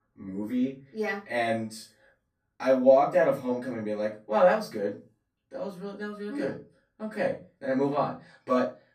movie. Yeah, and I walked out of Homecoming being like, "Wow, that was good. That was really, that was really mm-hmm. good." Okay, then I move on. But